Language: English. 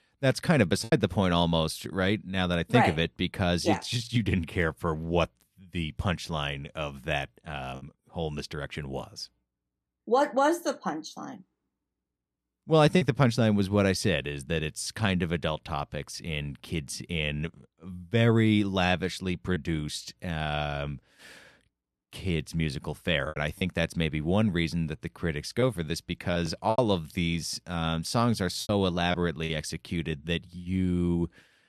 that's kind of beside the point almost right now that i think right. of it because yeah. it's just you didn't care for what the punchline of that um, whole misdirection was what was the punchline well, I think the punchline was what I said is that it's kind of adult topics in kids in very lavishly produced um, kids' musical fair. And I think that's maybe one reason that the critics go for this because all of these um, songs are so elaborately executed that you,